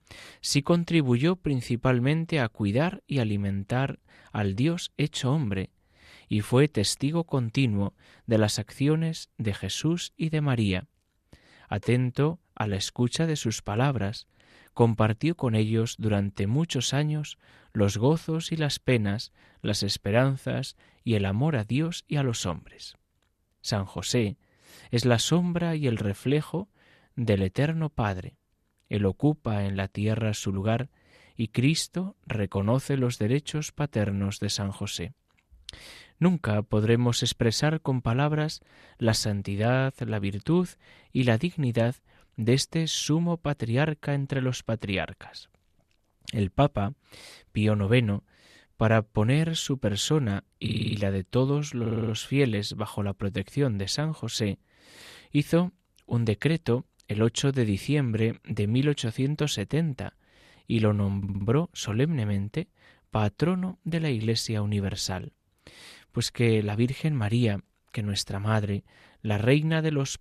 sí contribuyó principalmente a cuidar y alimentar al Dios hecho hombre, y fue testigo continuo de las acciones de Jesús y de María. Atento a la escucha de sus palabras, compartió con ellos durante muchos años los gozos y las penas, las esperanzas y el amor a Dios y a los hombres. San José, es la sombra y el reflejo del Eterno Padre. Él ocupa en la tierra su lugar y Cristo reconoce los derechos paternos de San José. Nunca podremos expresar con palabras la santidad, la virtud y la dignidad de este sumo patriarca entre los patriarcas. El Papa, Pío IX, para poner su persona y la de todos los fieles bajo la protección de San José, Hizo un decreto el 8 de diciembre de 1870 y lo nombró solemnemente patrono de la Iglesia Universal. Pues que la Virgen María, que nuestra madre, la reina de los